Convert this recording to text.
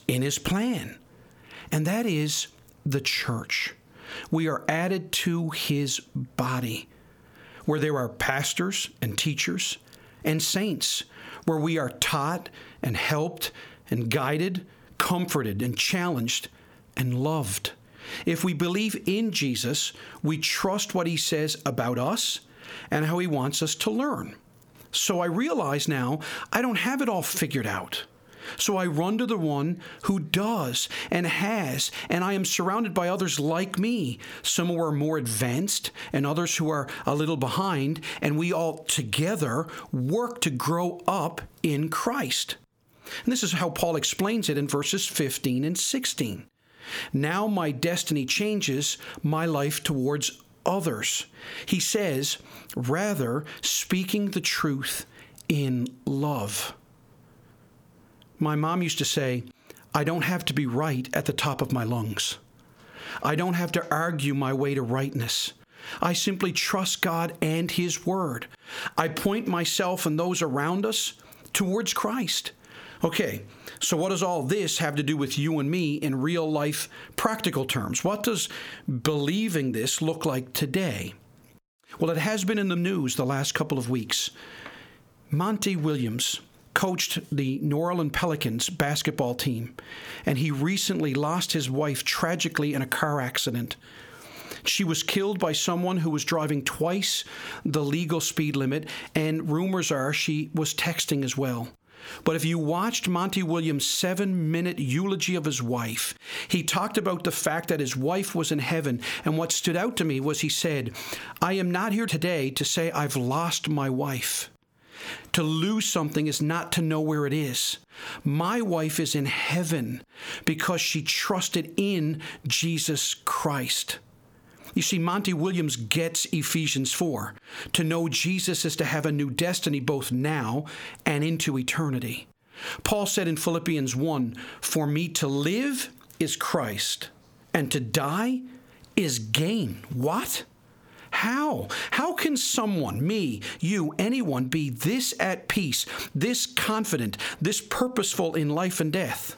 in His plan. And that is the church. We are added to his body, where there are pastors and teachers and saints, where we are taught and helped and guided, comforted and challenged and loved. If we believe in Jesus, we trust what he says about us and how he wants us to learn. So I realize now I don't have it all figured out. So I run to the one who does and has, and I am surrounded by others like me, some who are more advanced and others who are a little behind, and we all together work to grow up in Christ. And this is how Paul explains it in verses 15 and 16. Now my destiny changes my life towards others. He says, rather speaking the truth in love my mom used to say i don't have to be right at the top of my lungs i don't have to argue my way to rightness i simply trust god and his word i point myself and those around us towards christ okay so what does all this have to do with you and me in real life practical terms what does believing this look like today well it has been in the news the last couple of weeks monty williams Coached the New Orleans Pelicans basketball team, and he recently lost his wife tragically in a car accident. She was killed by someone who was driving twice the legal speed limit, and rumors are she was texting as well. But if you watched Monty Williams' seven minute eulogy of his wife, he talked about the fact that his wife was in heaven. And what stood out to me was he said, I am not here today to say I've lost my wife. To lose something is not to know where it is. My wife is in heaven because she trusted in Jesus Christ. You see, Monty Williams gets Ephesians 4. To know Jesus is to have a new destiny, both now and into eternity. Paul said in Philippians 1 For me to live is Christ, and to die is gain. What? How? How can someone, me, you, anyone, be this at peace, this confident, this purposeful in life and death?